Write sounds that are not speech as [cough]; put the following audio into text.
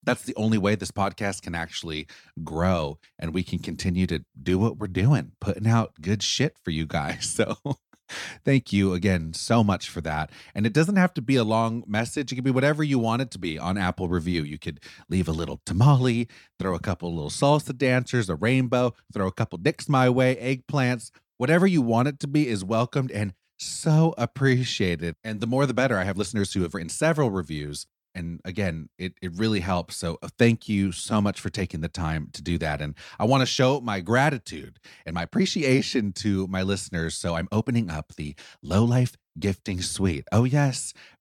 That's the only way this podcast can actually grow and we can continue to do what we're doing, putting out good shit for you guys. So [laughs] thank you again so much for that. And it doesn't have to be a long message. It could be whatever you want it to be on Apple Review. You could leave a little tamale, throw a couple little salsa dancers, a rainbow, throw a couple dicks my way, eggplants, whatever you want it to be is welcomed and so appreciated. And the more the better. I have listeners who have written several reviews. And again, it, it really helps. So thank you so much for taking the time to do that. And I want to show my gratitude and my appreciation to my listeners. So I'm opening up the Low Life Gifting Suite. Oh, yes,